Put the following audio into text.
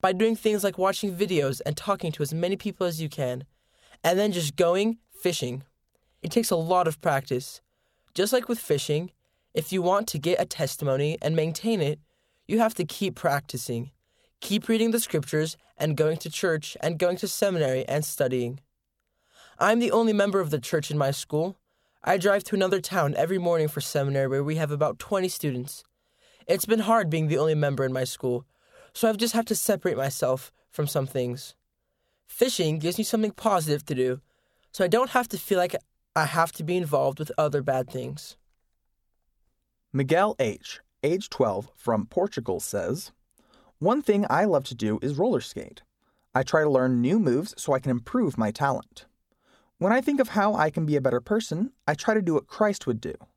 by doing things like watching videos and talking to as many people as you can, and then just going fishing. It takes a lot of practice. Just like with fishing, if you want to get a testimony and maintain it, you have to keep practicing. Keep reading the scriptures and going to church and going to seminary and studying. I'm the only member of the church in my school. I drive to another town every morning for seminary where we have about 20 students. It's been hard being the only member in my school, so I've just had to separate myself from some things. Fishing gives me something positive to do, so I don't have to feel like I have to be involved with other bad things. Miguel H., age 12, from Portugal says One thing I love to do is roller skate. I try to learn new moves so I can improve my talent. When I think of how I can be a better person, I try to do what Christ would do.